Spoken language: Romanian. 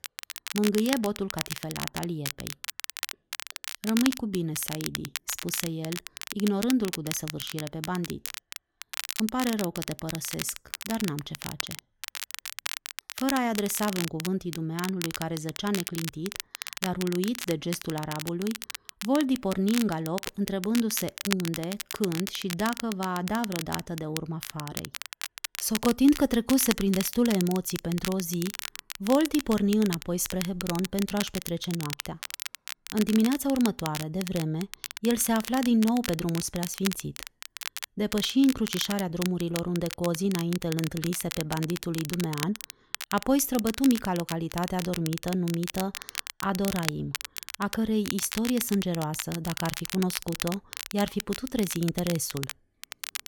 Mângâie botul catifelat al iepei. Rămâi cu bine, Saidi, spuse el, ignorându-l cu desăvârșire pe bandit. Îmi pare rău că te părăsesc, dar n-am ce face fără a-i adresa vreun cuvânt idumeanului care zăcea neclintit, dar uluit de gestul arabului, Voldi porni în galop, întrebându-se unde, când și dacă va da vreodată de urma farei. Socotind că trecuse prin destule emoții pentru o zi, Voldi porni înapoi spre Hebron pentru a-și petrece noaptea. În dimineața următoare, de vreme, el se afla din nou pe drumul spre Asfințit. Depăși încrucișarea drumurilor unde cozi înainte îl întâlnise pe banditul Dumean, Apoi străbătu mica localitatea dormită, numită Adoraim, a cărei istorie sângeroasă, dacă ar fi cunoscut-o, i-ar fi putut trezi interesul.